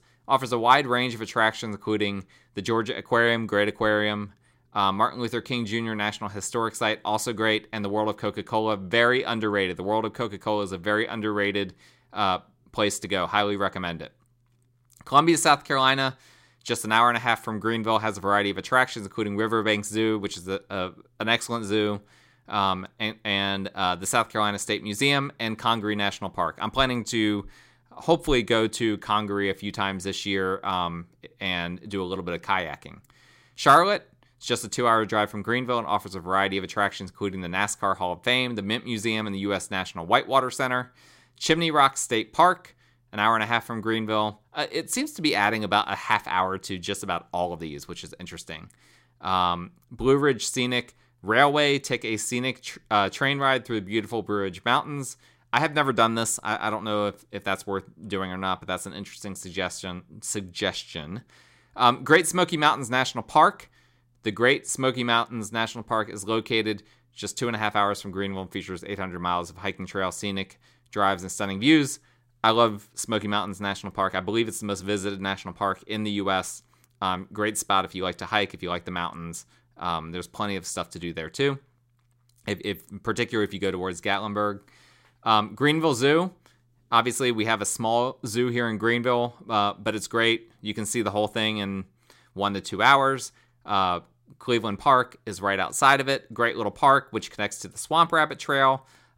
offers a wide range of attractions including the georgia aquarium great aquarium uh, martin luther king jr national historic site also great and the world of coca-cola very underrated the world of coca-cola is a very underrated uh, place to go highly recommend it columbia south carolina just an hour and a half from Greenville has a variety of attractions, including Riverbank Zoo, which is a, a, an excellent zoo, um, and, and uh, the South Carolina State Museum, and Congaree National Park. I'm planning to hopefully go to Congaree a few times this year um, and do a little bit of kayaking. Charlotte is just a two hour drive from Greenville and offers a variety of attractions, including the NASCAR Hall of Fame, the Mint Museum, and the U.S. National Whitewater Center. Chimney Rock State Park an hour and a half from greenville uh, it seems to be adding about a half hour to just about all of these which is interesting um, blue ridge scenic railway take a scenic tr- uh, train ride through the beautiful blue ridge mountains i have never done this i, I don't know if-, if that's worth doing or not but that's an interesting suggestion suggestion um, great smoky mountains national park the great smoky mountains national park is located just two and a half hours from greenville and features 800 miles of hiking trail scenic drives and stunning views i love smoky mountains national park i believe it's the most visited national park in the u.s um, great spot if you like to hike if you like the mountains um, there's plenty of stuff to do there too If, if particularly if you go towards gatlinburg um, greenville zoo obviously we have a small zoo here in greenville uh, but it's great you can see the whole thing in one to two hours uh, cleveland park is right outside of it great little park which connects to the swamp rabbit trail